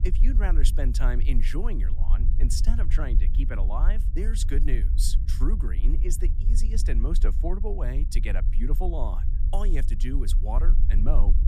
if you'd rather spend time enjoying your lawn instead of trying to keep it alive, there's good news. True Green is the easiest and most affordable way to get a beautiful lawn. All you have to do is water and mow,